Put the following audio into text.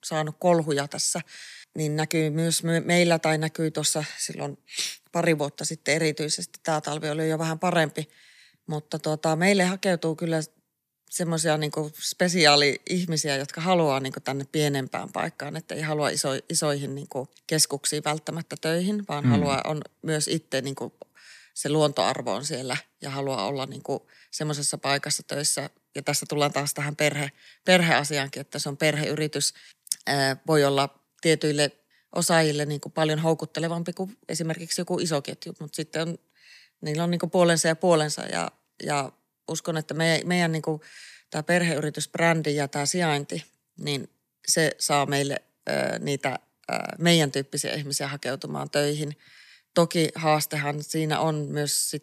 saanut kolhuja tässä. niin Näkyy myös me- meillä tai näkyy tuossa silloin pari vuotta sitten erityisesti. Tämä talvi oli jo vähän parempi, mutta tuota, meille hakeutuu kyllä semmoisia niin spesiaali-ihmisiä, jotka haluaa niin tänne pienempään paikkaan. Että ei halua iso- isoihin niin keskuksiin välttämättä töihin, vaan hmm. haluaa on myös itse niin se luontoarvo on siellä ja haluaa olla niin semmoisessa paikassa töissä ja tässä tullaan taas tähän perhe, perheasiankin, että se on perheyritys. Ää, voi olla tietyille osaajille niin kuin paljon houkuttelevampi kuin esimerkiksi joku iso ketju, mutta sitten on, niillä on niin kuin puolensa ja puolensa. Ja, ja uskon, että me, meidän niin kuin, tämä perheyritysbrändi ja tämä sijainti, niin se saa meille ää, niitä ää, meidän tyyppisiä ihmisiä hakeutumaan töihin. Toki haastehan siinä on myös